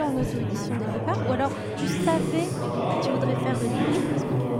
auto-édition dès le départ Ou alors tu savais que tu voudrais faire de l'hybride Parce que